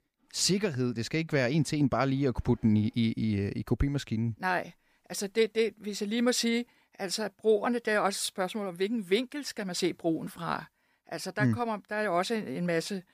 Sikkerhed, det skal ikke være en ting bare lige at kunne putte den i i, i, i kopimaskinen. Nej, altså det det, hvis jeg lige må sige, altså broerne, det der også et spørgsmål om hvilken vinkel skal man se broen fra. Altså der mm. kommer der er jo også en, en masse